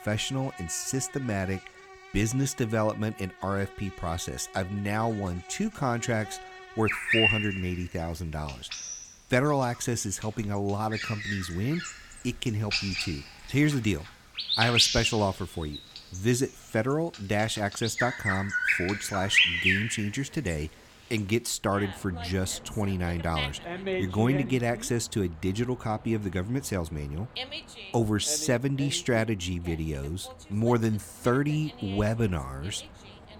and systematic business development and RFP process. I've now won two contracts worth $480,000. Federal Access is helping a lot of companies win. It can help you too." So here's the deal. I have a special offer for you. Visit federal access.com forward slash game changers today and get started for just $29. You're going to get access to a digital copy of the government sales manual, over 70 strategy videos, more than 30 webinars,